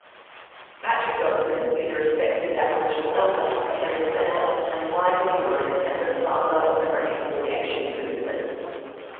Patrick Dodson is a respected Aboriginal elder, a federal senator, and widely known as a father of the reconciliation movement